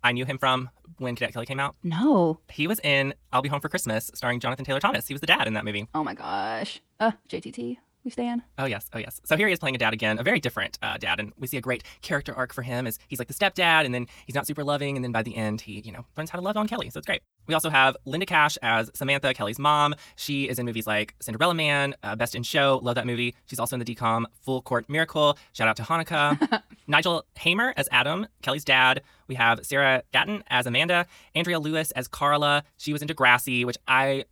I knew him from when Cadet Kelly came out? No. He was in I'll Be Home for Christmas, starring Jonathan Taylor Thomas. He was the dad in that movie. Oh my gosh. Uh, JTT, we stand. Oh, yes. Oh, yes. So here he is playing a dad again, a very different uh, dad. And we see a great character arc for him as he's like the stepdad, and then he's not super loving. And then by the end, he, you know, learns how to love on Kelly. So it's great. We also have Linda Cash as Samantha, Kelly's mom. She is in movies like Cinderella Man, uh, Best in Show. Love that movie. She's also in the DCOM Full Court Miracle. Shout out to Hanukkah. Nigel Hamer as Adam. Kelly's dad. We have Sarah Gatton as Amanda, Andrea Lewis as Carla. She was in Degrassi, which I